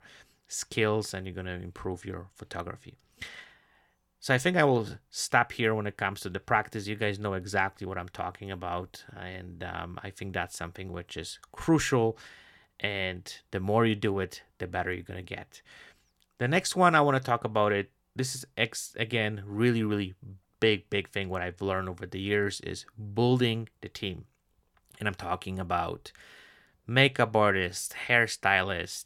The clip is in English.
skills and you're gonna improve your photography. So I think I will stop here when it comes to the practice. You guys know exactly what I'm talking about. And um, I think that's something which is crucial. And the more you do it, the better you're gonna get. The next one I wanna talk about it this is x ex- again really really big big thing what i've learned over the years is building the team and i'm talking about makeup artists,